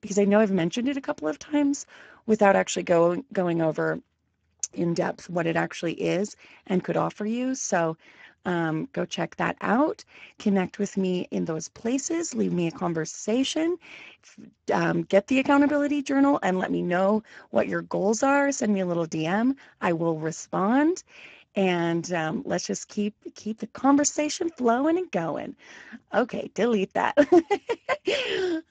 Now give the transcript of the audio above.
because I know I've mentioned it a couple of times without actually going going over in depth what it actually is and could offer you. so, um, go check that out connect with me in those places leave me a conversation um, get the accountability journal and let me know what your goals are send me a little dm i will respond and um, let's just keep keep the conversation flowing and going okay delete that